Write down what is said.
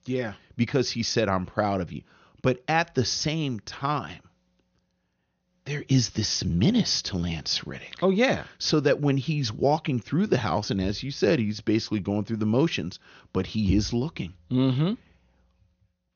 Yeah. Because he said, I'm proud of you. But at the same time, there is this menace to Lance Riddick. Oh, yeah. So that when he's walking through the house, and as you said, he's basically going through the motions, but he is looking. Mm-hmm.